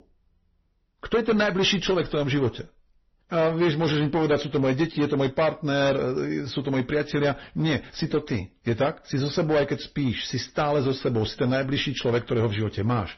Kto je ten najbližší človek v tvojom živote? A vieš, môžeš im povedať, sú to moje deti, je to môj partner, sú to moji priatelia. Nie, si to ty, je tak? Si so sebou, aj keď spíš, si stále so sebou, si ten najbližší človek, ktorého v živote máš.